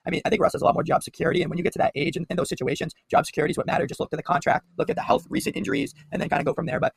I mean, I think Russ has a lot more job security. And when you get to that age and, and those situations, job security is what matters. Just look to the contract, look at the health, recent injuries, and then kind of go from there. But